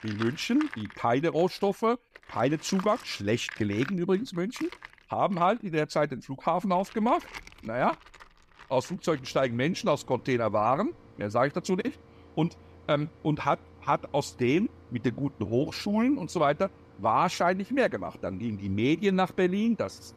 wie München, die keine Rohstoffe, keine Zugang, schlecht gelegen übrigens München, haben halt in der Zeit den Flughafen aufgemacht. Naja, aus Flugzeugen steigen Menschen aus Containerwaren. Mehr sage ich dazu nicht. Und, ähm, und hat, hat aus dem mit den guten Hochschulen und so weiter wahrscheinlich mehr gemacht. Dann gingen die Medien nach Berlin. Das